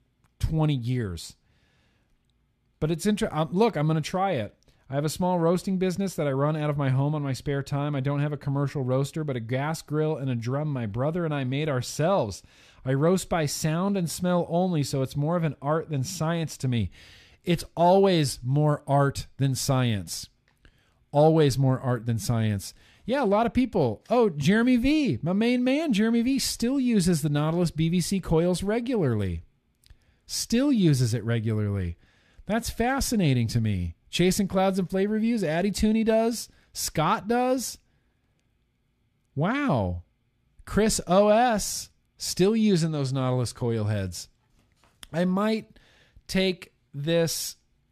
20 years. But it's interesting. Look, I'm going to try it. I have a small roasting business that I run out of my home on my spare time. I don't have a commercial roaster, but a gas grill and a drum my brother and I made ourselves. I roast by sound and smell only, so it's more of an art than science to me. It's always more art than science. Always more art than science. Yeah, a lot of people. Oh, Jeremy V, my main man, Jeremy V, still uses the Nautilus BVC coils regularly. Still uses it regularly. That's fascinating to me. Chasing Clouds and Flavor Views, Addie Tooney does. Scott does. Wow. Chris OS still using those Nautilus coil heads. I might take this